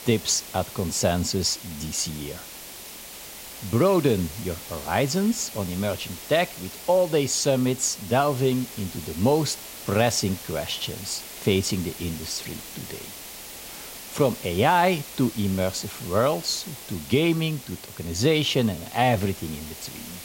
tips at Consensus this year. Broaden your horizons on emerging tech with all day summits delving into the most pressing questions facing the industry today. From AI to immersive worlds to gaming to tokenization and everything in between.